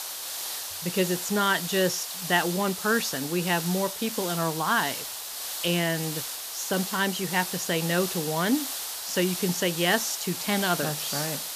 because it's not just that one person we have more people in our life and sometimes you have to say no to one so you can say yes to 10 others that's right